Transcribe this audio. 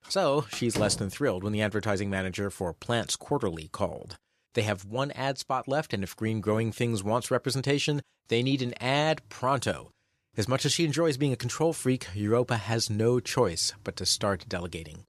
So she's less than thrilled when the advertising manager for Plants Quarterly called. They have one ad spot left, and if Green Growing Things wants representation, they need an ad pronto. As much as she enjoys being a control freak, Europa has no choice but to start delegating.